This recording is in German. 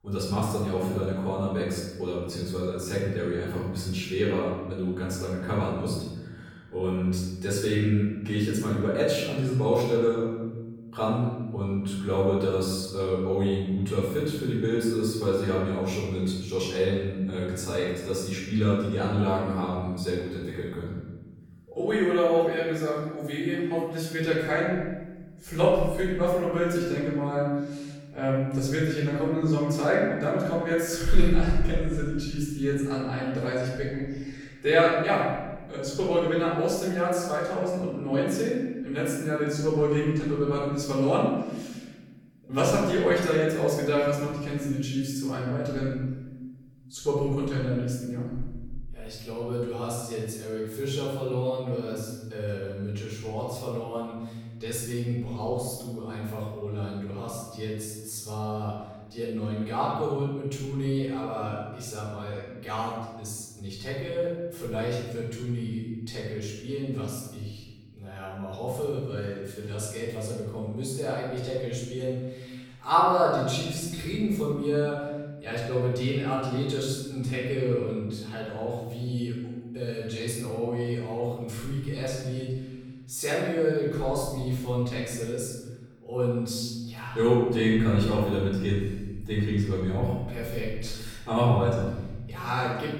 Und das macht es dann ja auch für deine Cornerbacks oder beziehungsweise ein Secondary einfach ein bisschen schwerer, wenn du ganz lange covern musst. Und deswegen gehe ich jetzt mal über Edge an diese Baustelle ran. Und glaube, dass äh, Owie ein guter Fit für die Bills ist, weil sie haben ja auch schon mit Josh Allen äh, gezeigt, dass die Spieler, die die Anlagen haben, sehr gut entwickeln können. Oi oder auch eher gesagt, Owe, hoffentlich wird er kein Flop für die Buffalo Bills. Ich denke mal, ähm, das wird sich in der kommenden Saison zeigen. Und damit kommen wir jetzt zu den Kansas City Chiefs, die jetzt an 31 picken. Der, ja. Super Bowl Gewinner aus dem Jahr 2019, im letzten Jahr den Super Bowl gegen die Tampa Bay Buccaneers verloren. Was habt ihr euch da jetzt ausgedacht? Was macht die Kansas City Chiefs zu einem weiteren Super Bowl-Contender im nächsten Jahr? Ja, ich glaube, du hast jetzt Eric Fischer verloren, du hast äh, Mitchell Schwartz verloren. Deswegen brauchst du einfach Oline. Du hast jetzt zwar dir einen neuen Guard geholt mit Toonie, aber ich sag mal, Guard ist nicht Tackle, vielleicht wird Toonie Tackle spielen, was ich, naja, mal hoffe, weil für das Geld, was er bekommt, müsste er eigentlich Tackle spielen, aber die Chiefs kriegen von mir, ja, ich glaube, den athletischsten Tackle und halt auch wie äh, Jason Owey auch ein freak Athlet Samuel Cosme von Texas und, ja. Jo, den kann ich auch wieder mitgehen. Den kriegen sie bei mir auch. Perfekt. Aber machen wir weiter. Ja, gibt